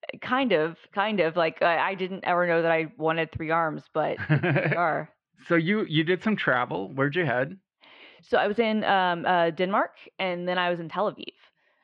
kind of kind of like I, I didn't ever know that i wanted three arms but they are so you you did some travel where'd you head so i was in um uh denmark and then i was in tel aviv